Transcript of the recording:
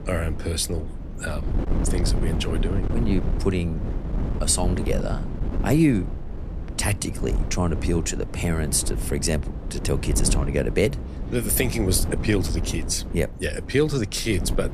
our own personal um, things that we enjoy doing. When you're putting a song together, are you tactically trying to appeal to the parents to for example to tell kids it's time to go to bed the, the thinking was appeal to the kids yeah yeah appeal to the kids but